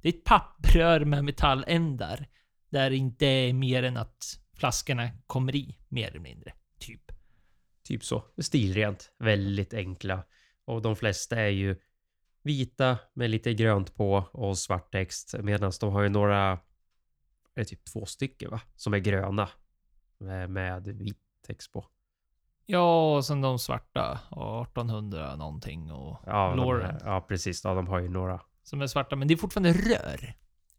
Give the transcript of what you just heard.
det är ett papprör med metalländar där det inte är mer än att flaskorna kommer i mer eller mindre. Typ så. Stilrent. Väldigt enkla. Och de flesta är ju vita med lite grönt på och svart text Medan de har ju några... Är det typ två stycken va? Som är gröna. Med, med vit text på. Ja och sen de svarta och någonting och och... Ja, Laurent, de är, ja precis. Ja, de har ju några. Som är svarta, men det är fortfarande rör.